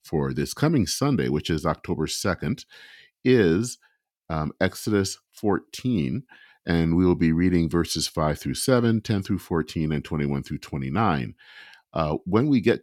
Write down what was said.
for this coming sunday which is october 2nd is um, exodus 14 and we will be reading verses 5 through 7 10 through 14 and 21 through 29 uh, when we get